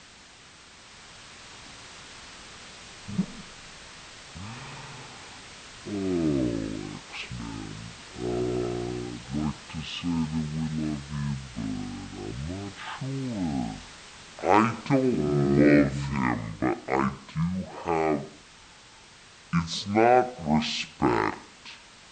oh x-men uh, i'd like to say that we love you but i'm not sure i don't um, love him but i do have it's not respect